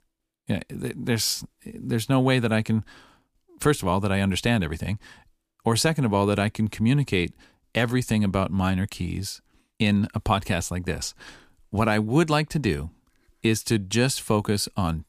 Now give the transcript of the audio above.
You know, there's, there's no way that I can, first of all, that I understand everything, or second of all, that I can communicate. Everything about minor keys in a podcast like this. What I would like to do is to just focus on